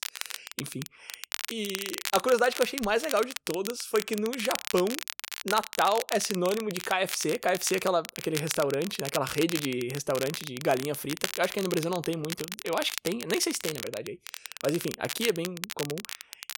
Enfim... E a curiosidade que eu achei mais legal de todas foi que no Japão, Natal é sinônimo de KFC. KFC é aquela, aquele restaurante, né? Aquela rede de restaurante de galinha frita. Eu acho que aí no Brasil não tem muito. Eu acho que tem. Nem sei se tem, na verdade, aí. Mas enfim, aqui é bem comum.